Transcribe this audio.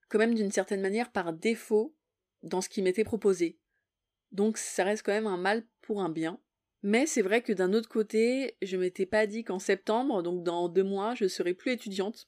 quand même d'une certaine manière par défaut dans ce qui m'était proposé. Donc ça reste quand même un mal pour un bien. Mais c'est vrai que d'un autre côté, je m'étais pas dit qu'en septembre, donc dans deux mois, je serais plus étudiante.